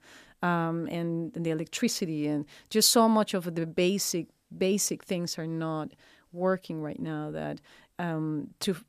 um, and, and the electricity, and just so much of the basic basic things are not working right now that um, to